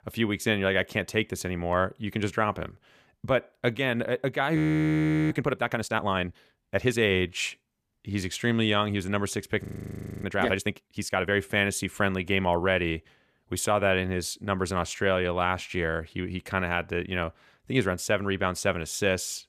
a few weeks in, you're like I can't take this anymore. You can just drop him. But again, a, a guy who can put up that kind of stat line at his age He's extremely young. He was the number six pick in the draft. Yeah. I just think he's got a very fantasy friendly game already. We saw that in his numbers in Australia last year. He he kind of had the, you know, I think he's around seven rebounds, seven assists